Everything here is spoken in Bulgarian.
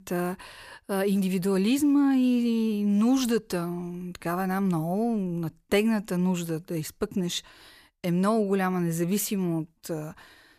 Индивидуализма и нуждата, такава една много натегната нужда да изпъкнеш, е много голяма, независимо от